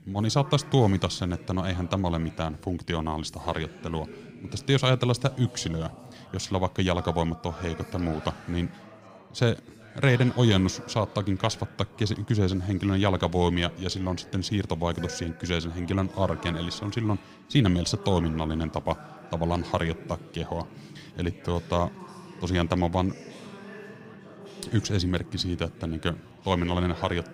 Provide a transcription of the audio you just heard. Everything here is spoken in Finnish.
moni saattaisi tuomita sen, että no eihän tämä ole mitään funktionaalista harjoittelua. Mutta sitten jos ajatellaan sitä yksilöä, jos sillä vaikka jalkavoimat on heikot ja muuta, niin se Reiden ojennus saattaakin kasvattaa kyseisen henkilön jalkavoimia, ja silloin on sitten siirtovaikutus siihen kyseisen henkilön arkeen. Eli se on silloin siinä mielessä toiminnallinen tapa tavallaan harjoittaa kehoa. Eli tuota, tosiaan tämä on vain yksi esimerkki siitä, että niinkö, toiminnallinen